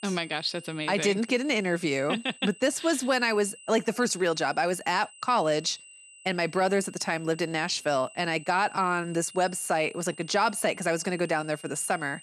Oh my gosh, that's amazing. I didn't get an interview, but this was when I was like the first real job. I was at college and my brothers at the time lived in Nashville. And I got on this website. It was like a job site because I was gonna go down there for the summer.